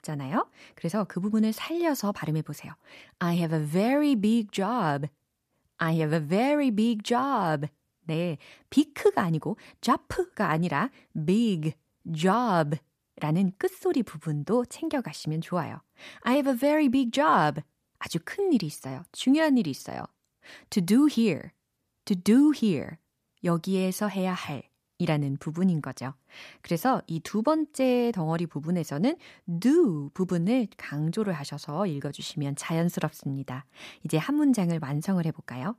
그래서 그 부분을 살려서 발음해 보세요 (i have a very big job) (i have a very big job) 네 비크가 아니고 j 프 b 가 아니라 (big job) 라는 끝소리 부분도 챙겨 가시면 좋아요 (i have a very big job) 아주 큰 일이 있어요 중요한 일이 있어요 (to do here) (to do here) 여기에서 해야 할 이라는 부분인 거죠. 그래서 이두 번째 덩어리 부분에서는 do 부분을 강조를 하셔서 읽어주시면 자연스럽습니다. 이제 한 문장을 완성을 해볼까요?